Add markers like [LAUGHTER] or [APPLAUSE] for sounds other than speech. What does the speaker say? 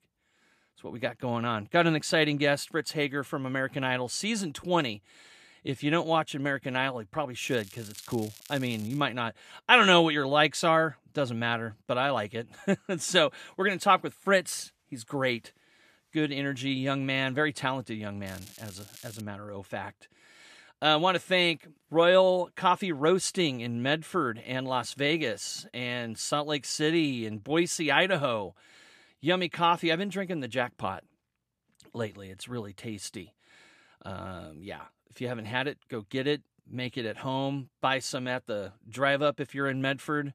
That's what we got going on. Got an exciting guest, Fritz Hager from American Idol season 20. If you don't watch American Idol, you probably should cuz it's cool. I mean, you might not, I don't know what your likes are, doesn't matter, but I like it. [LAUGHS] so, we're going to talk with Fritz. He's great. Good energy, young man. Very talented young man. As a as a matter of fact, uh, I want to thank Royal Coffee Roasting in Medford and Las Vegas and Salt Lake City and Boise, Idaho. Yummy coffee. I've been drinking the jackpot lately. It's really tasty. Um, yeah, if you haven't had it, go get it. Make it at home. Buy some at the drive up if you're in Medford.